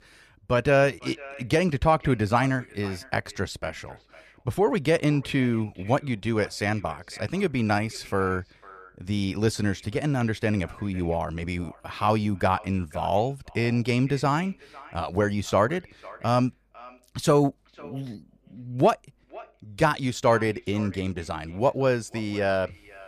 But uh, it, getting to talk to a designer is extra special. Before we get into what you do at Sandbox, I think it'd be nice for the listeners to get an understanding of who you are, maybe how you got involved in game design, uh, where you started. Um, so, w- what got you started in game design? What was the uh,